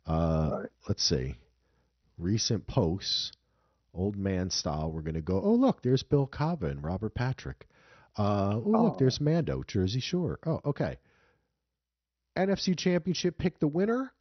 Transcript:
Uh, right. Let's see. Recent posts. Old man style. We're going to go. Oh, look. There's Bill Cava and Robert Patrick. Uh, oh, oh, look. There's Mando, Jersey Shore. Oh, okay. NFC Championship picked the winner.